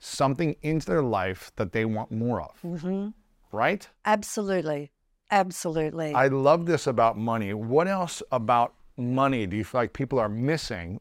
something into their life that they want more of mm-hmm. right absolutely absolutely i love this about money what else about money do you feel like people are missing